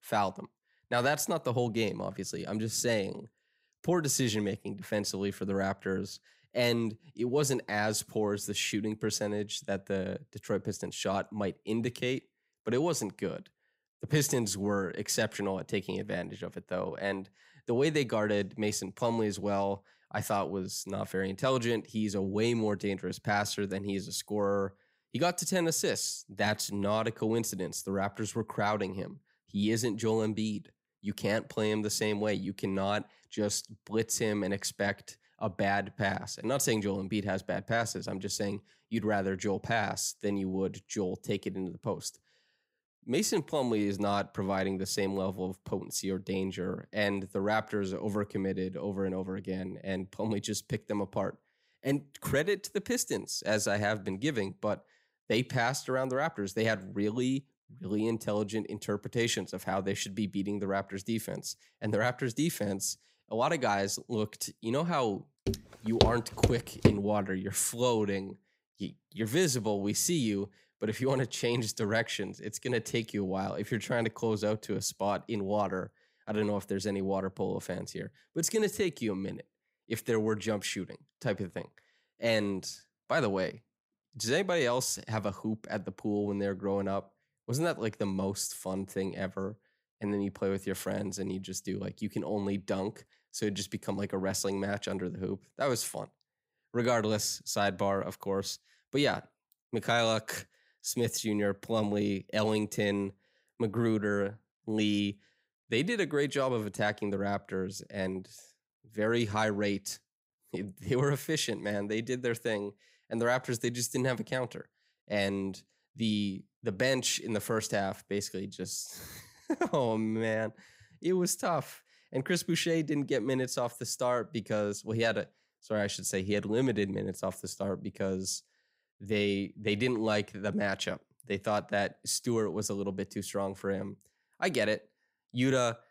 foul them now that's not the whole game obviously i'm just saying poor decision making defensively for the raptors and it wasn't as poor as the shooting percentage that the Detroit Pistons shot might indicate, but it wasn't good. The Pistons were exceptional at taking advantage of it, though. And the way they guarded Mason Plumley as well, I thought was not very intelligent. He's a way more dangerous passer than he is a scorer. He got to 10 assists. That's not a coincidence. The Raptors were crowding him. He isn't Joel Embiid. You can't play him the same way. You cannot just blitz him and expect. A bad pass, and not saying Joel and Embiid has bad passes. I'm just saying you'd rather Joel pass than you would Joel take it into the post. Mason Plumlee is not providing the same level of potency or danger, and the Raptors overcommitted over and over again, and Plumlee just picked them apart. And credit to the Pistons, as I have been giving, but they passed around the Raptors. They had really, really intelligent interpretations of how they should be beating the Raptors' defense, and the Raptors' defense. A lot of guys looked, you know how you aren't quick in water, you're floating, you're visible, we see you. But if you want to change directions, it's going to take you a while. If you're trying to close out to a spot in water, I don't know if there's any water polo fans here, but it's going to take you a minute if there were jump shooting type of thing. And by the way, does anybody else have a hoop at the pool when they're growing up? Wasn't that like the most fun thing ever? And then you play with your friends and you just do like you can only dunk. So it just become like a wrestling match under the hoop. That was fun. Regardless, sidebar, of course. But yeah, Mikhailuk, Smith Jr., Plumley, Ellington, Magruder, Lee, they did a great job of attacking the Raptors and very high rate. They were efficient, man. They did their thing. And the Raptors, they just didn't have a counter. And the the bench in the first half basically just Oh man. It was tough. And Chris Boucher didn't get minutes off the start because well he had a sorry I should say he had limited minutes off the start because they they didn't like the matchup. They thought that Stewart was a little bit too strong for him. I get it. Yuta